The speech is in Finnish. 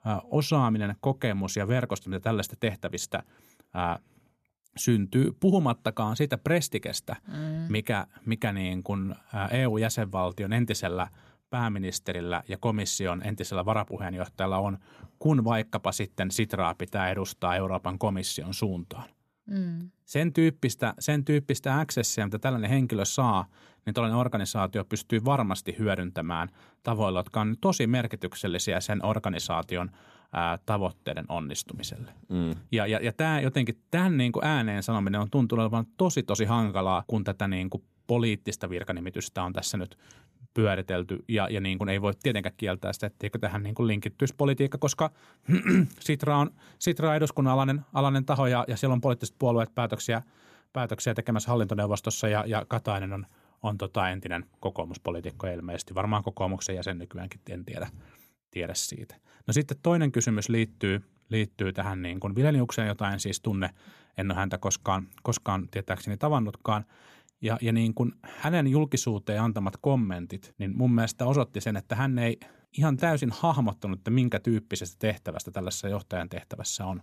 osaaminen, kokemus ja verkosto, mitä tällaista tehtävistä ää, syntyy, puhumattakaan siitä prestikestä, mikä, mikä niin kuin EU-jäsenvaltion entisellä pääministerillä ja komission entisellä varapuheenjohtajalla on, kun vaikkapa sitten Sitraa pitää edustaa Euroopan komission suuntaan. Mm. Sen, tyyppistä, sen tyyppistä accessia, mitä tällainen henkilö saa, niin tällainen organisaatio pystyy varmasti hyödyntämään tavoilla, jotka ovat tosi merkityksellisiä sen organisaation ää, tavoitteiden onnistumiselle. Mm. Ja, ja, ja tämä jotenkin, tämän niin kuin ääneen sanominen on tuntunut olevan tosi, tosi hankalaa, kun tätä niin kuin poliittista virkanimitystä on tässä nyt pyöritelty ja, ja niin ei voi tietenkään kieltää sitä, että tähän niin linkittyisi politiikka, koska Sitra, on, Sitra on eduskunnan alainen, alainen taho ja, ja, siellä on poliittiset puolueet päätöksiä, päätöksiä tekemässä hallintoneuvostossa ja, ja Katainen on, on tota entinen kokoomuspolitiikka ilmeisesti. Varmaan kokoomuksen jäsen nykyäänkin en tiedä, tiedä, siitä. No sitten toinen kysymys liittyy, liittyy tähän niin jota en siis tunne, en ole häntä koskaan, koskaan tietääkseni tavannutkaan. Ja, ja niin kun hänen julkisuuteen antamat kommentit, niin mun mielestä osoitti sen, että hän ei ihan täysin hahmottanut, että minkä tyyppisestä tehtävästä tällaisessa johtajan tehtävässä on,